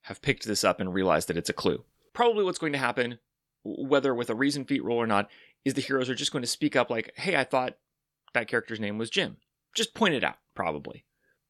have picked this up and realized that it's a clue. Probably what's going to happen, whether with a reason feat roll or not, is the heroes are just going to speak up like, hey, I thought that character's name was Jim. Just point it out, probably.